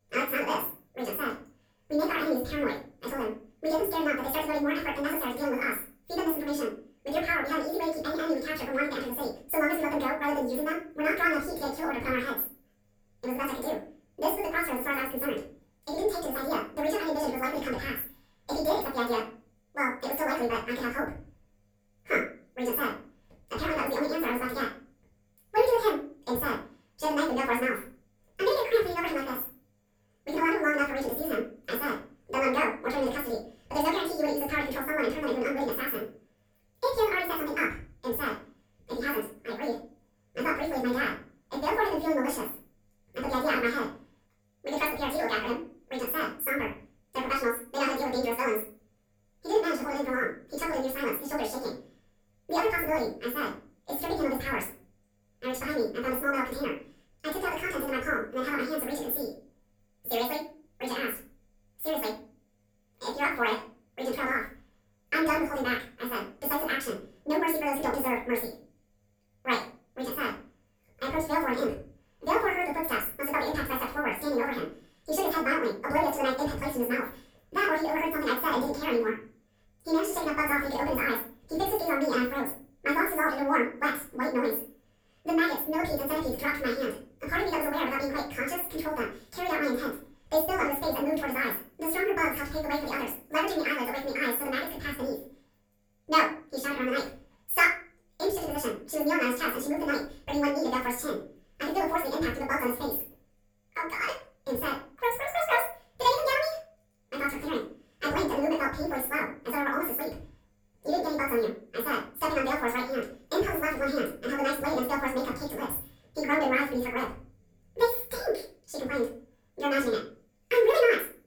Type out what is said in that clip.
i like the sound of this regent said we make our enemies paranoid i told him we get them scared enough that they start devoting more effort than necessary to dealing with us feed them misinformation. With your power, we have an easy way to keep any enemy we capture from wanting to enter the city. So long as we let them go, rather than using them, we're not drawing enough heat to get a kill order put on our heads. It was the best I could do. This was the crossroads as far as I was concerned. If he didn't take to this idea, the regent I'd envisioned was likely to come to pass. If he did accept the idea, well, it was still likely, but I could have hope. Huh, regent said apparently that was the only answer i was about to get. "what do we do with him?" imp said. she had the knife in villefort's mouth. "i'm going to get a cramp leaning over him like this." "we can hold on to him long enough for regent to seize him," i said. "then let him go, or turn him into custody. but there's no guarantee he wouldn't use his power to control someone and turn them into an unwitting assassin." "if he hasn't already set something up," imp said. "if he hasn't," i agreed i thought briefly of my dad if valefor had been feeling malicious i put the idea out of my head we could trust the prt to look after him regent said somber they're professionals they know how to deal with dangerous villains. he didn't manage to hold it in for long he chuckled in near silence his shoulders shaking the other possibility i said is stripping him of his powers i reached behind me and found a small metal container. I tipped out the contents into my palm and then held out my hand so Regent could see. Seriously? Regent asked. Seriously. If you're up for it, Regent trailed off. I'm done with holding back, I said. Decisive action. No mercy for those who don't deserve mercy. Right, Regent said. I approached Valefor an imp. Valefor heard the footsteps, must have felt the impact as I stepped forward, standing over him he shook his head violently oblivious to the knife imp had placed in his mouth that or he'd overheard something i'd said and didn't care anymore. he managed to take enough bugs off that he could open his eyes he fixed his gaze on me and i froze my thoughts dissolved into warm wet white noise the maggots millipedes and centipedes dropped from my hand a part of me that was aware without being quite conscious controlled them carried out my intent they spilled onto his face and moved toward his eyes. The stronger bugs helped pave the way for the others, leveraging the eyelids away from the eyes so the maggots could pass beneath. No, he shouted around the knife. Stop! Imp shifted position. She was kneeling on his chest, and she moved the knife, bringing one knee to Valeforce's chin. I could feel the force of the impact through the bugs on his face. Oh, God, Imp said. Gross, gross, gross, gross. Did any of them get on me? My thoughts were clearing. I blinked, and the movement felt painfully slow, as though I were almost asleep. You didn't get any bugs on you, I said, stepping on Valefort's right hand. Imp held his left with one hand and held the knife's blade against Valefort's makeup caked lips. He groaned and writhed beneath her grip. They stink, she complained. You're imagining it. I'm really not.